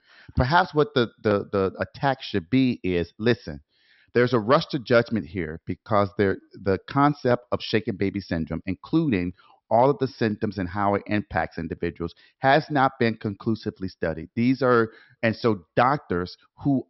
perhaps what the the the attack should be is listen there's a rush to judgment here because the concept of shaken baby syndrome including all of the symptoms and how it impacts individuals has not been conclusively studied these are and so doctors who